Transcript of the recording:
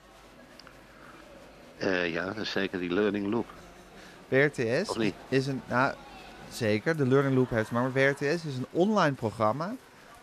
Uh, ja, dat is zeker die Learning Loop. WRTS of niet? is een. Nou, zeker. De Learning Loop heeft maar. WRTS is een online programma.